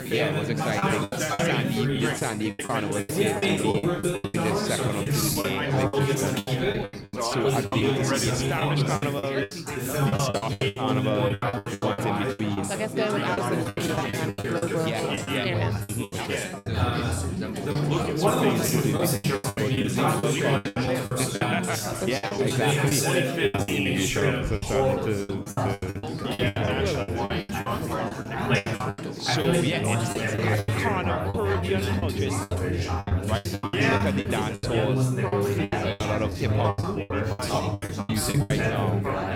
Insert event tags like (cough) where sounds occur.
Yeah, it was exciting. Sandy we did San Diego Carnival this year. It's only I think the second or third year of existence, and so I've been able to see the established carnivals, the startup carnivals, the ones in between. So I guess going with Alison has given you that kind of global yeah, experience, yeah. Mm-hmm, for sure. For sure um soca music is doing big things the ab- carnival culture (laughs) <That's a laughs> yeah fence. exactly uh, the immigration officer starting to, to yeah you travel a lot don't you like yeah so yeah it's it's i think kind caribbean culture is in right if you even look at the dance hall flavor and you know, a lot of hip-hop or pop music right now